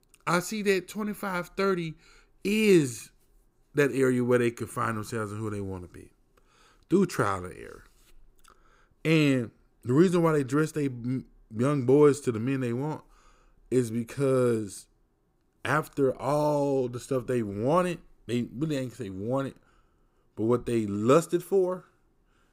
i see that 25-30 is that area where they can find themselves and who they want to be. Through trial and error. And the reason why they dress their young boys to the men they want is because after all the stuff they wanted, they really ain't say wanted, but what they lusted for,